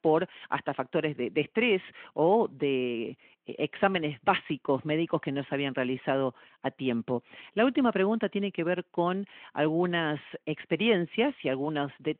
por hasta factores de, de estrés o de exámenes básicos médicos que no se habían realizado a tiempo. La última pregunta tiene que ver con algunas experiencias y algunos